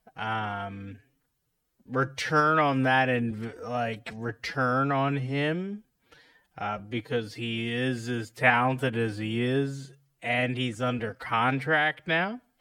um, return on that and inv- like return on him uh, because he is as talented as he is and he's under contract now